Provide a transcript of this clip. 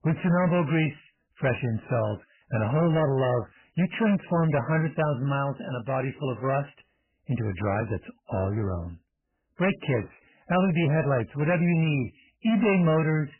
With some elbow grease, fresh installs, and a whole lot of love, you transformed a 100,000 miles and a body full of rust into a drive that's all your own. Break kits... LED headlights, whatever you need, eBay Motors